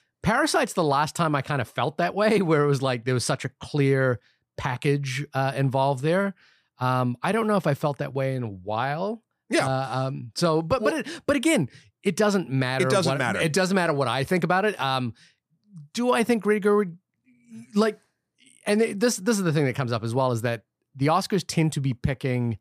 Parasite's the last time I kind of felt that way where it was like there was such a clear package uh involved there um I don't know if I felt that way in a while yeah uh, um so but well, but, it, but again it doesn't matter. It doesn't what, matter. It doesn't matter what I think about it. Um, do I think Rigor would like, and this this is the thing that comes up as well is that the Oscars tend to be picking,